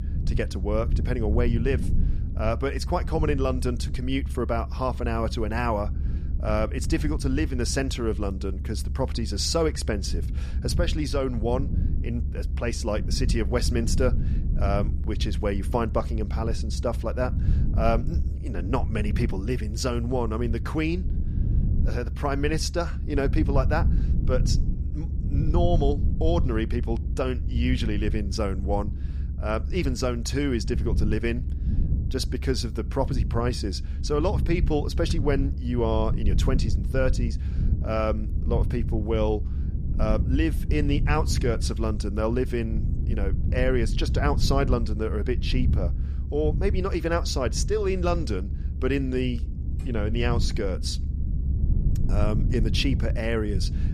to get to work, depending on where you live uh, but it 's quite common in London to commute for about half an hour to an hour. Uh, it's difficult to live in the centre of london because the properties are so expensive, especially zone 1 in a place like the city of westminster, um, which is where you find buckingham palace and stuff like that. Um, you know, not many people live in zone 1. i mean, the queen, uh, the prime minister, you know, people like that. but m- normal, ordinary people don't usually live in zone 1. Uh, even zone 2 is difficult to live in. Just because of the property prices, so a lot of people, especially when you are in your twenties and thirties, um, a lot of people will uh, live in the outskirts of London. They'll live in you know areas just outside London that are a bit cheaper, or maybe not even outside, still in London but in the you know in the outskirts, um, in the cheaper areas,